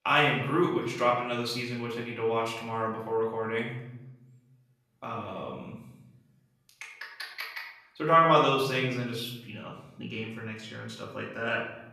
I Am Groot, which dropped another season, which I need to watch tomorrow before recording. Um,. So we're talking about those things and just, you know, the game for next year and stuff like that.